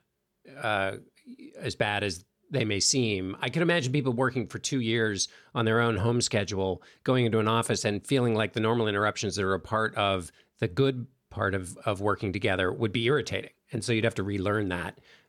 uh, as bad as they may seem. I can imagine people working for two years on their own home schedule, going into an office and feeling like the normal interruptions that are a part of the good part of, of working together would be irritating. And so you'd have to relearn that.